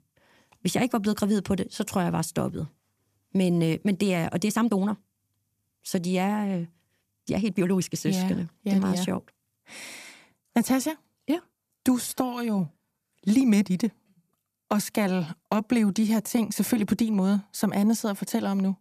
Hvis jeg ikke var blevet gravid på det, så tror jeg, jeg var stoppet. Men, øh, men det er og det er samme donor, så de er øh, de er helt biologiske søskerne. Ja, det er ja, meget de er. sjovt. Natasja, ja. du står jo lige midt i det, og skal opleve de her ting selvfølgelig på din måde, som Anne sidder og fortæller om nu.